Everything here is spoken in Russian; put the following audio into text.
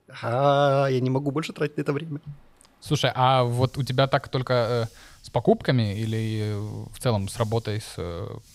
не могу больше тратить на это время. Слушай, а вот у тебя так только с покупками или в целом с работой, с